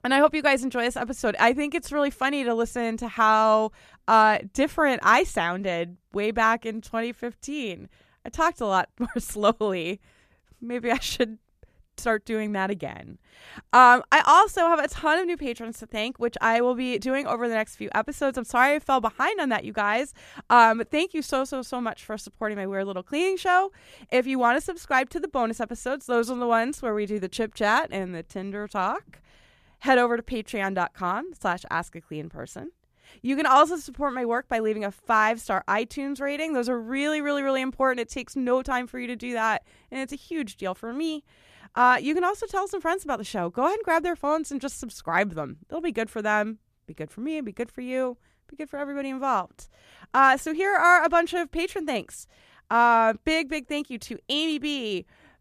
and I hope you guys enjoy this episode. I think it's really funny to listen to how uh, different I sounded way back in 2015. I talked a lot more slowly. Maybe I should start doing that again. Um, I also have a ton of new patrons to thank, which I will be doing over the next few episodes. I'm sorry I fell behind on that, you guys. Um, but thank you so, so, so much for supporting my Weird Little Cleaning Show. If you want to subscribe to the bonus episodes, those are the ones where we do the chip chat and the Tinder talk head over to patreon.com slash ask a clean person you can also support my work by leaving a five star itunes rating those are really really really important it takes no time for you to do that and it's a huge deal for me uh, you can also tell some friends about the show go ahead and grab their phones and just subscribe to them it will be good for them be good for me be good for you be good for everybody involved uh, so here are a bunch of patron thanks uh, big big thank you to amy b